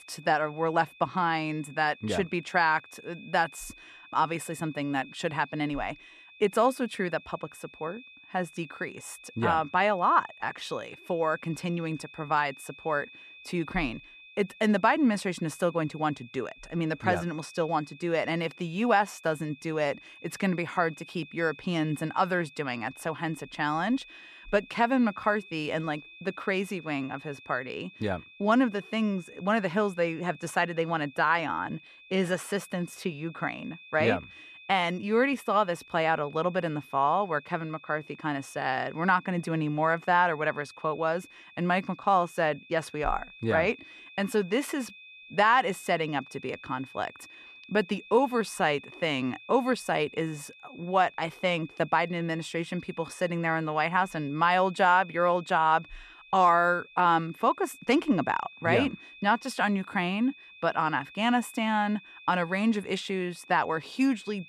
that were left behind that yeah. should be tracked that's obviously something that should happen anyway it's also true that public support has decreased yeah. uh, by a lot actually for continuing to provide support to ukraine it, and the Biden administration is still going to want to do it. I mean, the president yeah. will still want to do it. And if the U.S. doesn't do it, it's going to be hard to keep Europeans and others doing it. So hence a challenge. But Kevin McCarthy and like the crazy wing of his party, yeah, one of the things, one of the hills they have decided they want to die on is assistance to Ukraine, right? Yeah. And you already saw this play out a little bit in the fall, where Kevin McCarthy kind of said, We're not going to do any more of that, or whatever his quote was. And Mike McCall said, Yes, we are. Yeah. Right. And so this is that is setting up to be a conflict. But the oversight thing, oversight is what I think the Biden administration people sitting there in the White House and my old job, your old job are um, focused thinking about right yeah. not just on ukraine but on afghanistan on a range of issues that were hugely